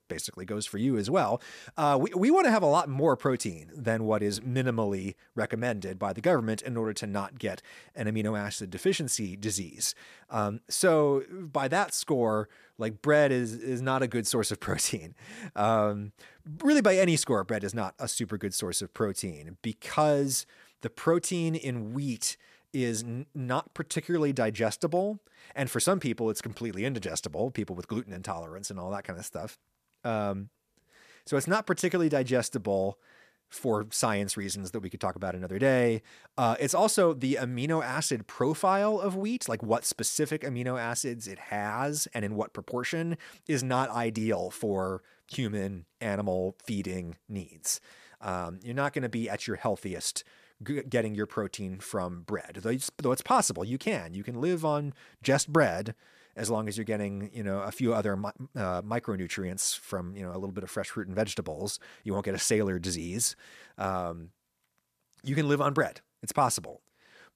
basically goes for you as well. Uh, we we want to have a lot more protein than what is minimally recommended by the government in order to not get an amino acid deficiency disease. Um, so, by that score, like bread is, is not a good source of protein. Um, really, by any score, bread is not a super good source of protein because the protein in wheat. Is not particularly digestible. And for some people, it's completely indigestible, people with gluten intolerance and all that kind of stuff. Um, so it's not particularly digestible for science reasons that we could talk about another day. Uh, it's also the amino acid profile of wheat, like what specific amino acids it has and in what proportion, is not ideal for human, animal feeding needs. Um, you're not going to be at your healthiest getting your protein from bread though it's possible you can you can live on just bread as long as you're getting you know a few other uh, micronutrients from you know a little bit of fresh fruit and vegetables you won't get a sailor disease um, you can live on bread it's possible